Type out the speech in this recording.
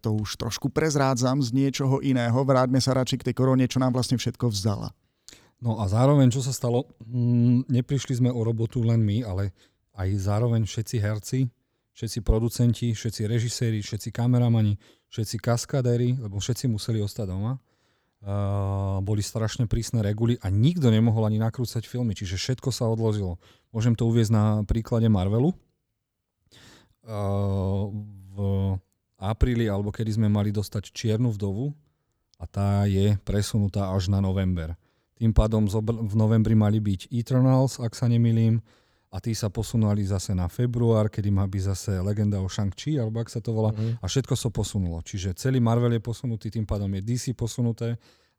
to už trošku prezrádzam z niečoho iného. Vráťme sa radšej k tej korone, čo nám vlastne všetko vzdala. No a zároveň, čo sa stalo, mm, neprišli sme o robotu len my, ale aj zároveň všetci herci, všetci producenti, všetci režiséri, všetci kameramani, všetci kaskadéri lebo všetci museli ostať doma. Uh, boli strašne prísne reguly a nikto nemohol ani nakrúcať filmy, čiže všetko sa odložilo. Môžem to uvieť na príklade Marvelu. Uh, v apríli alebo kedy sme mali dostať čiernu vdovu a tá je presunutá až na november. Tým pádom v novembri mali byť Eternals, ak sa nemýlim. A tí sa posunuli zase na február, kedy má byť zase legenda o Shang-Chi, alebo ak sa to volá. Mm-hmm. A všetko sa so posunulo. Čiže celý Marvel je posunutý, tým pádom je DC posunuté.